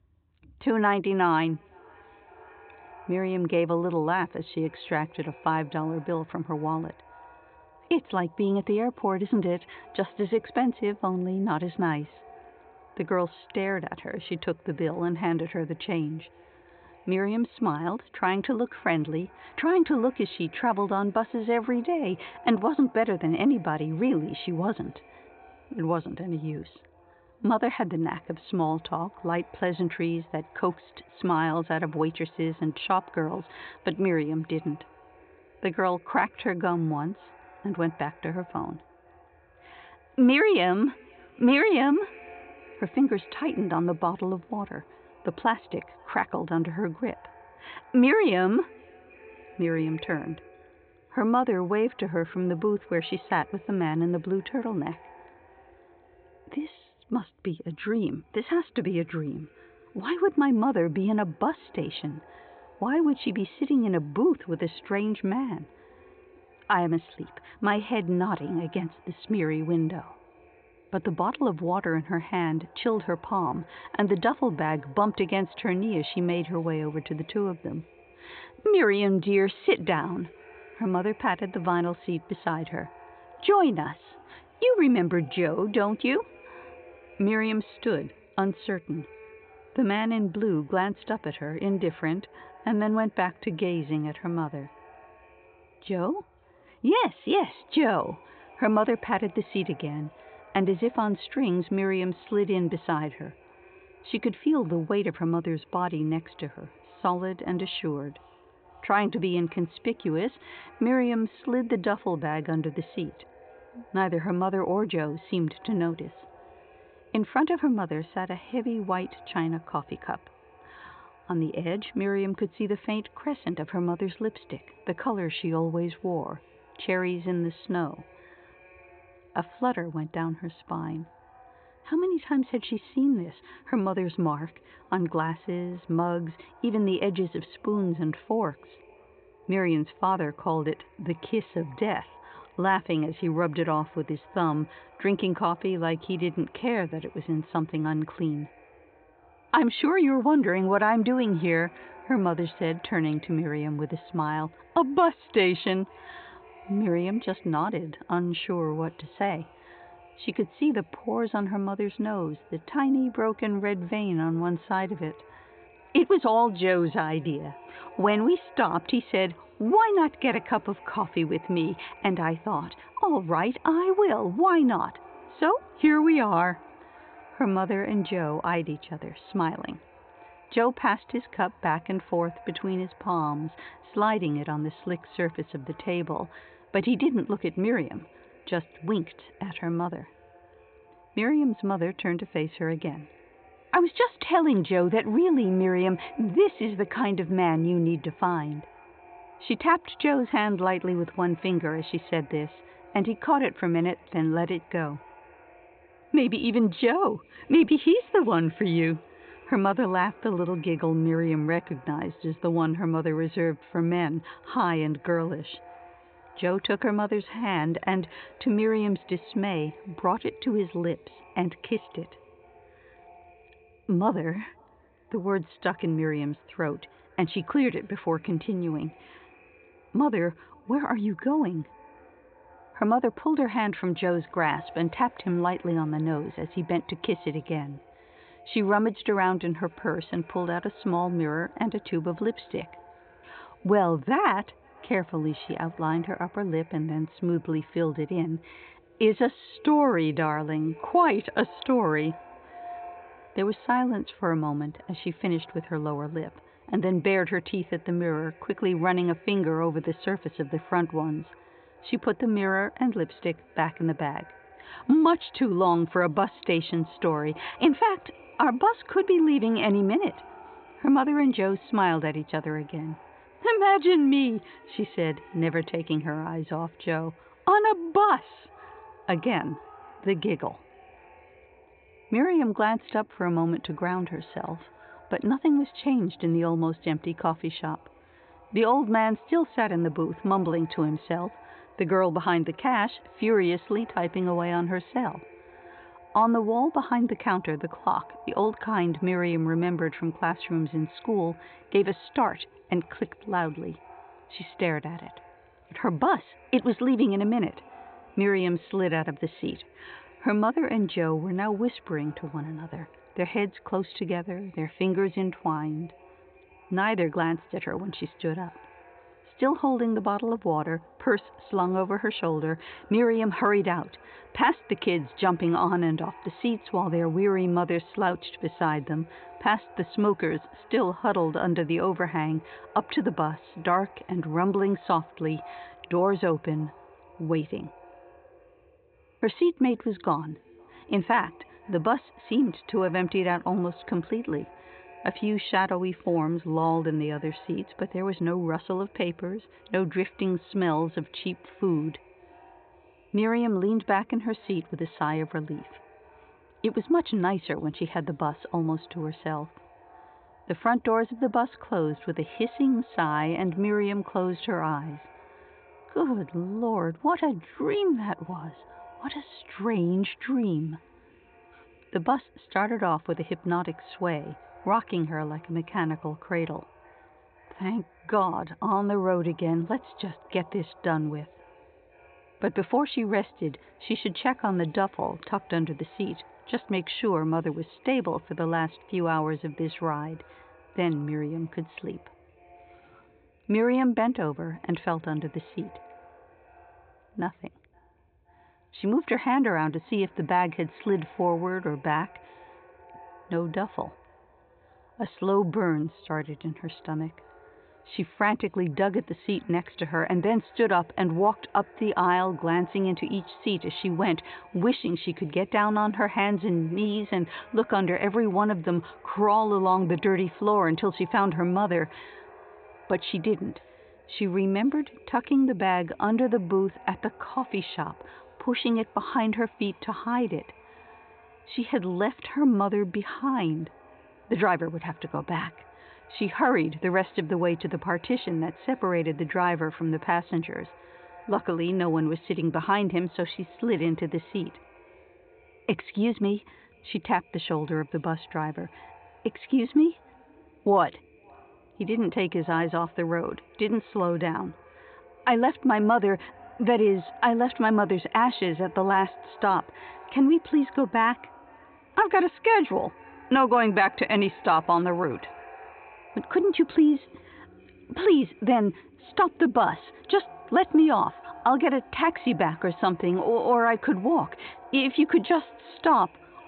Two ninety nine. Miriam gave a little laugh as she extracted a five dollar bill from her wallet. It's like being at the airport, isn't it? Just as expensive, only not as nice. The girl stared at her as she took the bill and handed her the change. Miriam smiled, trying to look friendly, trying to look as she traveled on buses every day and wasn't better than anybody. Really, she wasn't. It wasn't any use. Mother had the knack of small talk, light pleasantries that coaxed smiles out of waitresses and shop girls, but Miriam didn't. The girl cracked her gum once and went back to her phone. Miriam! Miriam! Her fingers tightened on the bottle of water. The plastic crackled under her grip. Miriam! Miriam turned. Her mother waved to her from the booth where she sat with the man in the blue turtleneck. This must be a dream. This has to be a dream. Why would my mother be in a bus station? Why would she be sitting in a booth with a strange man? I am asleep, my head nodding against the smeary window. But the bottle of water in her hand chilled her palm, and the duffel bag bumped against her knee as she made her way over to the two of them. "Miriam, dear, sit down!" Her mother patted the vinyl seat beside her. "Join us. You remember Joe, don't you?" Miriam stood, uncertain. The man in blue glanced up at her, indifferent, and then went back to gazing at her mother. "Joe?" "Yes, yes, Joe!" Her mother patted the seat again. And as if on strings, Miriam slid in beside her. She could feel the weight of her mother's body next to her, solid and assured. Trying to be inconspicuous, Miriam slid the duffel bag under the seat. Neither her mother or Joe seemed to notice. In front of her mother sat a heavy white china coffee cup. On the edge, Miriam could see the faint crescent of her mother's lipstick, the color she always wore, cherries in the snow. A flutter went down her spine. How many times had she seen this, her mother's mark, on glasses, mugs, even the edges of spoons and forks. Miriam's father called it the kiss of death, laughing as he rubbed it off with his thumb, drinking coffee like he didn't care that it was in something unclean. "I'm sure you're wondering what I'm doing here," her mother said, turning to Miriam with a smile. "A bus station." Miriam just nodded, unsure what to say. She could see the pores on her mother's nose, the tiny broken red vein on one side of it. It was all Joe's idea. When we stopped, he said, Why not get a cup of coffee with me? and I thought, All right, I will, why not? So here we are. Her mother and Joe eyed each other, smiling. Joe passed his cup back and forth between his palms, sliding it on the slick surface of the table, but he didn't look at Miriam, just winked at her mother. Miriam's mother turned to face her again. I was just telling Joe that really, Miriam, this is the kind of man you need to find. She tapped Joe's hand lightly with one finger as she said this, and he caught it for a minute, then let it go. Maybe even Joe, maybe he's the one for you. Her mother laughed the little giggle Miriam recognized as the one her mother reserved for men, high and girlish. Joe took her mother's hand and, to Miriam's dismay, brought it to his lips and kissed it. "Mother," the word stuck in Miriam's throat, and she cleared it before continuing, "Mother, where are you going?" Her mother pulled her hand from Joe's grasp and tapped him lightly on the nose as he bent to kiss it again. She rummaged around in her purse and pulled out a small mirror and a tube of lipstick. Well, that' carefully she outlined her upper lip and then smoothly filled it in is a story, darling, quite a story. There was silence for a moment as she finished with her lower lip and then bared her teeth at the mirror, quickly running a finger over the surface of the front ones. She put the mirror and lipstick back in the bag. Much too long for a bus station story. In fact, our bus could be leaving any minute. Her mother and Joe smiled at each other again. Imagine me, she said, never taking her eyes off Joe, on a bus. Again, the giggle. Miriam glanced up for a moment to ground herself, but nothing was changed in the almost empty coffee shop. The old man still sat in the booth, mumbling to himself, the girl behind the cash furiously typing away on her cell. On the wall behind the counter the clock, the old kind Miriam remembered from classrooms in school, gave a start and clicked loudly. She stared at it. "Her bus! it was leaving in a minute." Miriam slid out of the seat. Her mother and Joe were now whispering to one another, their heads close together, their fingers entwined. Neither glanced at her when she stood up. Still holding the bottle of water, purse slung over her shoulder, Miriam hurried out, past the kids jumping on and off the seats while their weary mother slouched beside them, past the smokers still huddled under the overhang, up to the bus, dark and rumbling softly, doors open, waiting. Her seatmate was gone. In fact, the bus seemed to have emptied out almost completely. A few shadowy forms lolled in the other seats, but there was no rustle of papers, no drifting smells of cheap food. Miriam leaned back in her seat with a sigh of relief. It was much nicer when she had the bus almost to herself. The front doors of the bus closed with a hissing sigh and Miriam closed her eyes. Good Lord, what a dream that was! What a strange dream! The bus started off with a hypnotic sway. Rocking her like a mechanical cradle. Thank God, on the road again. Let's just get this done with. But before she rested, she should check on the duffel tucked under the seat, just make sure Mother was stable for the last few hours of this ride. Then Miriam could sleep. Miriam bent over and felt under the seat. Nothing. She moved her hand around to see if the bag had slid forward or back. No duffel. A slow burn started in her stomach. She frantically dug at the seat next to her and then stood up and walked up the aisle, glancing into each seat as she went, wishing she could get down on her hands and knees and look under every one of them, crawl along the dirty floor until she found her mother. But she didn't. She remembered tucking the bag under the booth at the coffee shop, pushing it behind her feet to hide it. She had left her mother behind. The driver would have to go back. She hurried the rest of the way to the partition that separated the driver from the passengers. Luckily, no one was sitting behind him, so she slid into the seat. Excuse me, she tapped the shoulder of the bus driver. Excuse me? What? He didn't take his eyes off the road, didn't slow down. I left my mother, that is, I left my mother's ashes at the last stop. Can we please go back? I've got a schedule. No going back to any stop on the route. But couldn't you please. Please, then, stop the bus. Just let me off. I'll get a taxi back or something, or, or I could walk. If you could just stop.